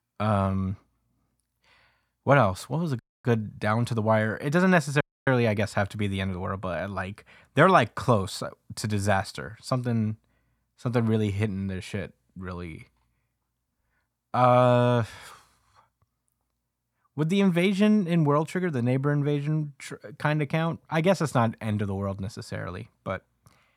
what else what was a good down to the wire it doesn't necessarily i guess have to be the end of the world but uh, like they're like close to disaster something something really hitting their shit really uh would the invasion in world trigger the neighbor invasion tr- kind of count i guess it's not end of the world necessarily but